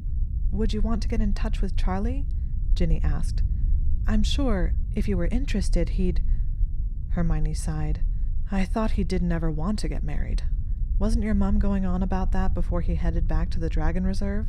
you want to get in touch with Charlie? Ginny asked. I'm sure, if you were interested, he'd-Hermione sighed. I thought he didn't ever want to get married. Wasn't your mum going on about that before he headed back to the Dragon